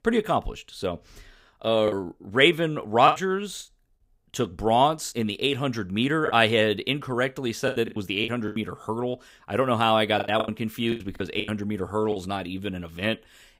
pretty accomplished. So, uh, Raven Rogers took bronze in the 800 meter. I had incorrectly said that it was the 800 meter hurdle. I don't know how I got that one confused because 800 meter hurdle is not even an event.